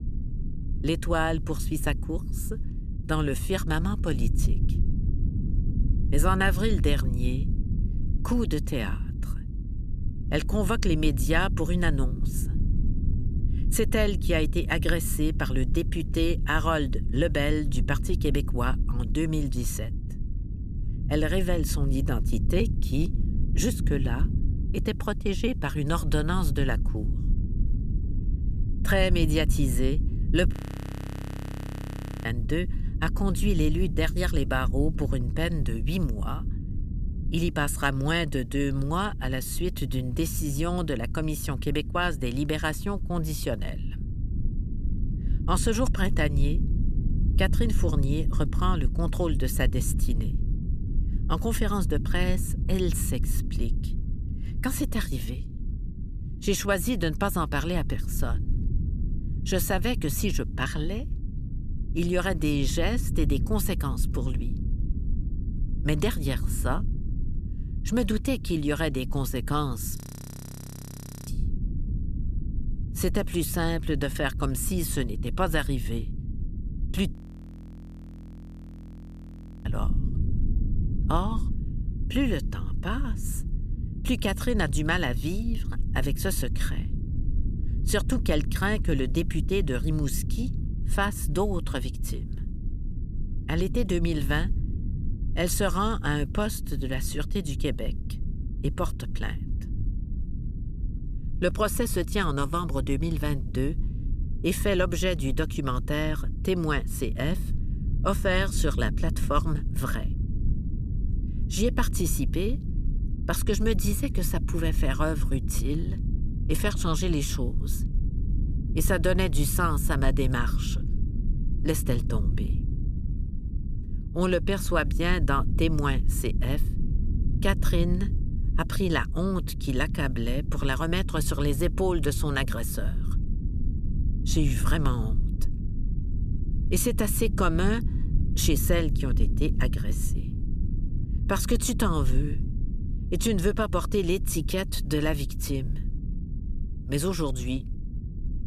L'étoile poursuit sa course dans le firmament politique. Mais en avril dernier coup de théâtre elle convoque les médias pour une annonce c'est elle qui a été agressée par le député Harold Lebel du Parti québécois en 2017 elle révèle son identité qui jusque-là était protégée par une ordonnance de la cour très médiatisé le procès 2022 a conduit l'élu derrière les barreaux pour une peine de huit mois. Il y passera moins de deux mois à la suite d'une décision de la Commission québécoise des libérations conditionnelles. En ce jour printanier, Catherine Fournier reprend le contrôle de sa destinée. En conférence de presse, elle s'explique Quand c'est arrivé? J'ai choisi de ne pas en parler à personne. Je savais que si je parlais, il y aurait des gestes et des conséquences pour lui. Mais derrière ça, je me doutais qu'il y aurait des conséquences aussi. C'était plus simple de faire comme si ce n'était pas arrivé plutôt alors. Or, plus le temps passe, plus Catherine a du mal à vivre avec ce secret, surtout qu'elle craint que le député de Rimouski face d'autres victimes. À l'été 2020, elle se rend à un poste de la sûreté du Québec et porte plainte. Le procès se tient en novembre 2022 et fait l'objet du documentaire Témoin CF offert sur la plateforme Vrai. J'y ai participé parce que je me disais que ça pouvait faire œuvre utile et faire changer les choses et ça donnait du sens à ma démarche. Laisse-t-elle tomber On le perçoit bien dans ⁇ Témoin CF ⁇ Catherine a pris la honte qui l'accablait pour la remettre sur les épaules de son agresseur. J'ai eu vraiment honte. Et c'est assez commun chez celles qui ont été agressées. Parce que tu t'en veux, et tu ne veux pas porter l'étiquette de la victime. Mais aujourd'hui,